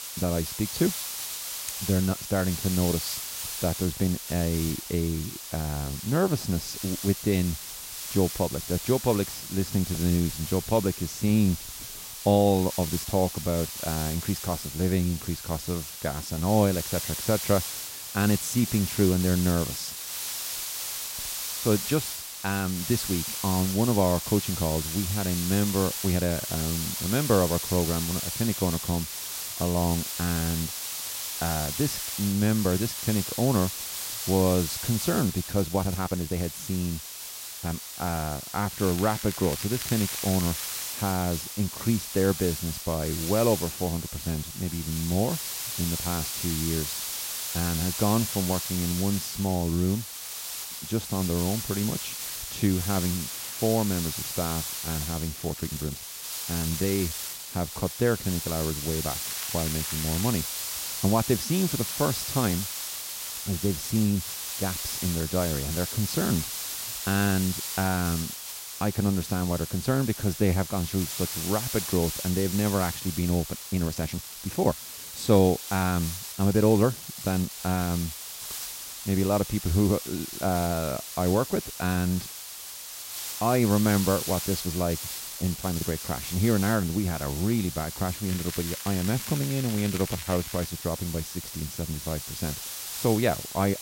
that i speak to they're not starting to notice that there's been a a uh, nervousness within joe public that joe public's listening to the news and joe public is seeing all of this talk about uh, increased cost of living increased cost of gas and oil etc etc and it's seeping through and they're nervous so it just um, this week, on one of our coaching calls, we had a member. We had a, um, a member of our program, a clinic owner, come along, and uh, this member, this clinic owner, was concerned because what had happened is they had seen um, uh, after a rapid growth. So, this clinic owner has increased their business by well over four hundred percent, maybe even more, in the past two years, and has gone from working in one small room. Just on their own, pretty much to having four members of staff and having four treatment rooms. And they have cut their clinical hours way back while making more money. And what they've seen for the first time is they've seen gaps in their diary and they're concerned. And um, I can understand why they're concerned because they have gone through such rapid growth and they've never actually been open in a recession before. So um, I'm a bit older than. Um, maybe a lot of people who uh, i work with and i remember what this was like in the time of the great crash and here in ireland we had a really bad crash we ended up with the imf coming in and we ended up with house prices dropping by 60 and 75 percent so yeah I,